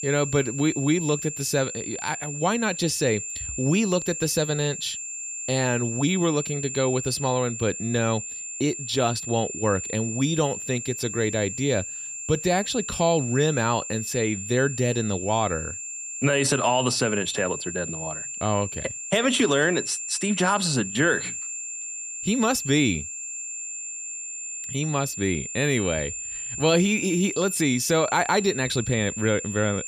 You know, but we we looked at the seven. I, why not just say we looked at the seven inch, and we were looking to go with a smaller one, but no, it just won't work, and we don't think it's a great idea. But to actually call Rim out and say they're dead in the water. No, you said all the seven inch tablets are dead in the water. Oh, okay. Haven't you learned that Steve Jobs is a jerk? He must be. He must be. Anyway well he, he he. let's see so i, I didn't actually pay really, very,